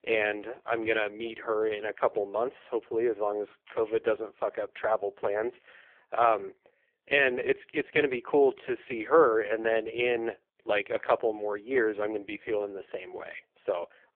and i'm gonna meet her in a couple months hopefully as long as covid doesn't fuck up travel plans um, and it's it's gonna be cool to see her and then in like a couple more years I'm going to be feeling the same way. So,